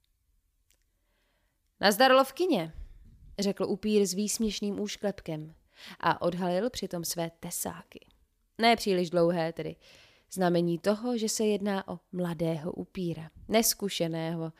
Na lovkyně, řekl upír s výsměšným úšklepkem a odhalil přitom své tesáky. Ne příliš dlouhé, tedy znamení toho, že se jedná o mladého upíra, neskušeného,